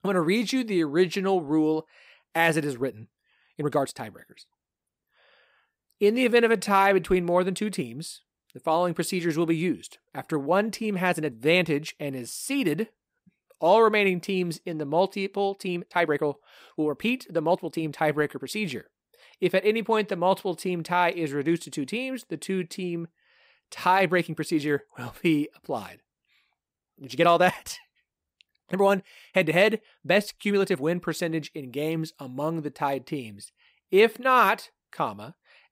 I'm going to read you the original rule as it is written in regards to tiebreakers. In the event of a tie between more than two teams, the following procedures will be used. After one team has an advantage and is seeded, all remaining teams in the multiple team tiebreaker will repeat the multiple team tiebreaker procedure. If at any point the multiple team tie is reduced to two teams, the two team tiebreaking procedure will be applied. Did you get all that? Number one, head to head, best cumulative win percentage in games among the tied teams. If not, comma,